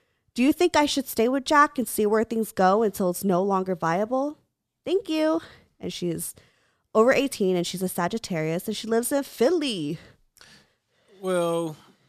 do you think i should stay with jack and see where things go until it's no longer viable thank you. and she is. Over 18, and she's a Sagittarius, and she lives in Philly. Well,